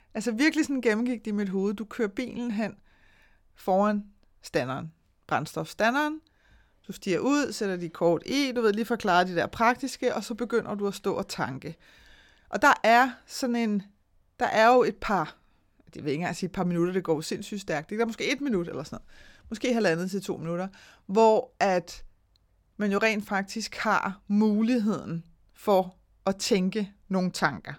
Altså virkelig sådan gennemgik det i mit hoved. Du kører bilen hen foran standeren, brændstofstanderen. Du stiger ud, sætter de kort i, du ved lige forklare de der praktiske, og så begynder du at stå og tanke. Og der er sådan en, der er jo et par, det vil ikke engang sige et par minutter, det går jo sindssygt stærkt. Det er der måske et minut eller sådan noget. Måske halvandet til to minutter, hvor at men jo rent faktisk har muligheden for at tænke nogle tanker.